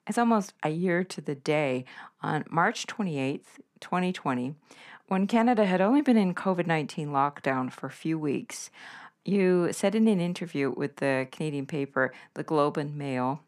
it's almost a year to the day, on March 28th, 2020, when Canada had only been in COVID 19 lockdown for a few weeks, you said in an interview with the Canadian paper, The Globe and Mail,